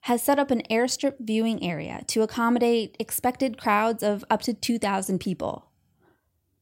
has set up an airstrip viewing area to accommodate expected crowds of up to 2,000 people.